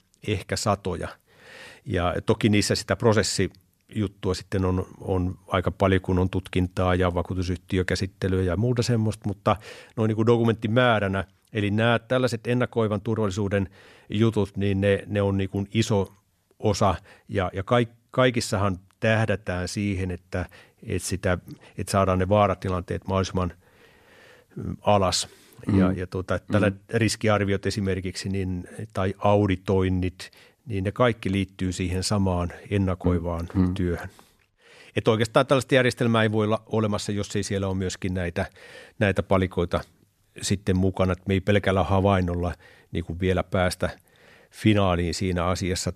ehkä satoja. Ja toki niissä sitä prosessi sitten on, on, aika paljon, kun on tutkintaa ja vakuutusyhtiökäsittelyä ja muuta semmoista, mutta noin niin kuin dokumenttimääränä, eli nämä tällaiset ennakoivan turvallisuuden jutut, niin ne, ne on niin iso osa ja, ja kaikissahan tähdätään siihen, että, että et saadaan ne vaaratilanteet mahdollisimman alas. Ja, mm. ja tota, tällä mm. riskiarviot esimerkiksi niin, tai auditoinnit, niin ne kaikki liittyy siihen samaan ennakoivaan mm. työhön. Että oikeastaan tällaista järjestelmää ei voi olla olemassa, jos ei siellä ole myöskin näitä, näitä palikoita sitten mukana. Et me ei pelkällä havainnolla niin vielä päästä finaaliin siinä asiassa